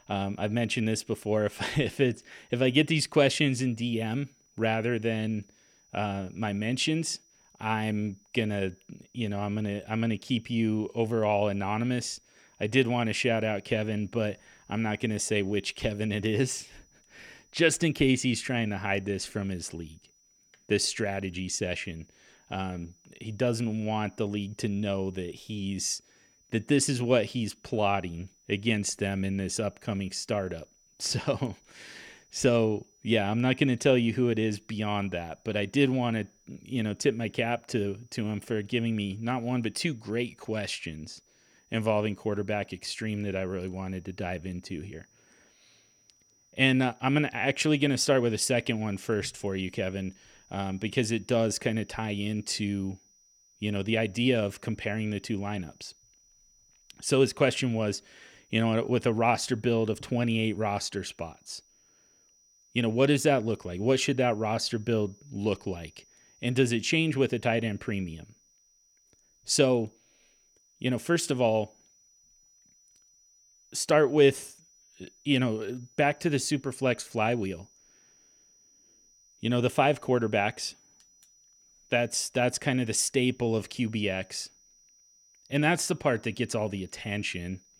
um, I've mentioned this before. If if it's if I get these questions in DM rather than uh, my mentions, I'm gonna you know I'm gonna I'm gonna keep you overall anonymous. I did want to shout out Kevin, but I'm not gonna say which Kevin it is, just in case he's trying to hide this from his league, this strategy session. Um, he doesn't want the league to know that he's that this is what he's plotting against them in this upcoming startup. So, so yeah, I'm not going to tell you who it is beyond that. But I did want to you know tip my cap to to him for giving me not one but two great questions involving quarterback extreme that I really wanted to dive into here. And uh, I'm going to actually going to start with a second one first for you, Kevin. Um, because it does kind of tie into you know the idea of comparing the two lineups so his question was you know with a roster build of 28 roster spots you know what does that look like what should that roster build look like and does it change with a tight end premium so you know first of all start with you know back to the super flex flywheel you know the five quarterbacks. That's that's kind of the staple of QBX, and that's the part that gets all the attention.